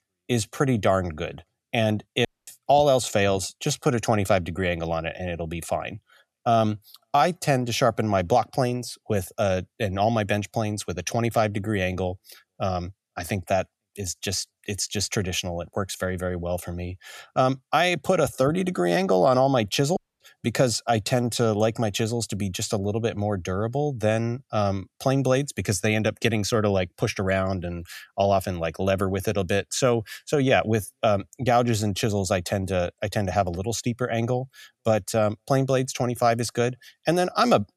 is pretty darn good. And if all else fails, just put a 25 degree angle on it and it'll be fine. Um, I tend to sharpen my block planes with, a, and all my bench planes with a 25 degree angle. Um, I think that is just it's just traditional it works very very well for me um, i put a 30 degree angle on all my chisels because i tend to like my chisels to be just a little bit more durable than um plain blades because they end up getting sort of like pushed around and i'll often like lever with it a bit so so yeah with um, gouges and chisels i tend to i tend to have a little steeper angle but um plain blades 25 is good and then i'm